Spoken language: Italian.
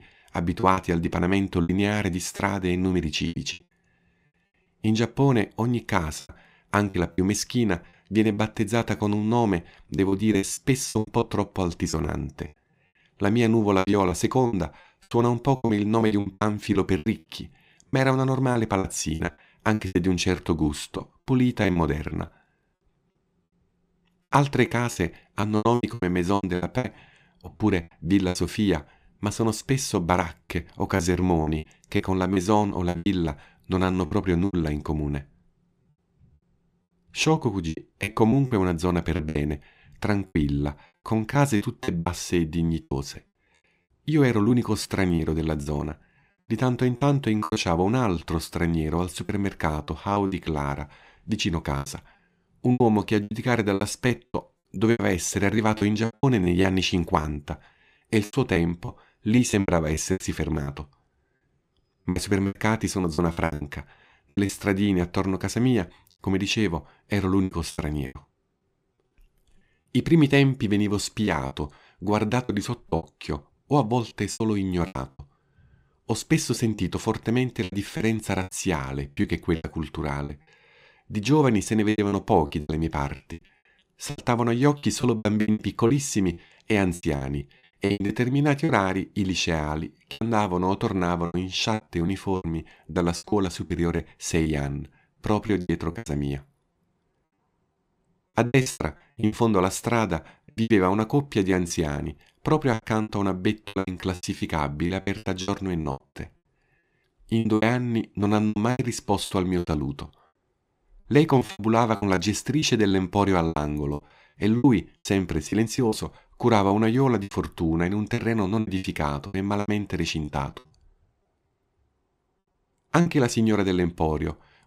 abituati al dipanamento lineare di strade e numeri civici. In Giappone ogni casa. Anche la più meschina viene battezzata con un nome, devo dire, spesso un po' troppo altisonante. La mia nuvola viola seconda suona un po' come il nome di un panfilo per ricchi, ma era una normale palazzina, anche se di un certo gusto, pulita e moderna. Altre case hanno nomi come Maison de la Paix oppure Villa Sofia, ma sono spesso baracche o casermoni che con la Maison o la villa non hanno proprio nulla in comune. Shokokuji è comunque una zona per bene, tranquilla, con case tutte basse e dignitose. Io ero l'unico straniero della zona. Di tanto in tanto incrociavo un altro straniero al supermercato, Howdy Clara, vicino casa. Un uomo che a giudicare dall'aspetto doveva essere arrivato in Giappone negli anni 50 e il suo tempo lì sembrava essersi fermato. Ma i supermercati sono zona franca. Nelle stradine attorno a casa mia. Come dicevo, ero l'unico straniero. I primi tempi venivo spiato, guardato di sott'occhio o a volte solo ignorato. Ho spesso sentito fortemente la differenza razziale più che quella culturale. Di giovani se ne vedevano pochi dalle mie parti. Saltavano agli occhi solo bambini piccolissimi e anziani e in determinati orari i liceali che andavano o tornavano in chatte uniformi dalla scuola superiore Seiyan. Proprio dietro casa mia. A destra in fondo alla strada, viveva una coppia di anziani proprio accanto a una bettola inclassificabile aperta giorno e notte. In due anni non hanno mai risposto al mio saluto. Lei confabulava con la gestrice dell'Emporio all'angolo e lui, sempre silenzioso, curava una aiola di fortuna in un terreno non edificato e malamente recintato. Anche la signora dell'Emporio.